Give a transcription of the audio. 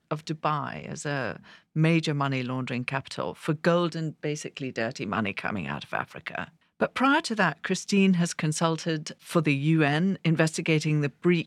of Dubai as a major money laundering capital for gold and basically dirty money coming out of Africa. But prior to that, Christine has consulted for the UN, investigating the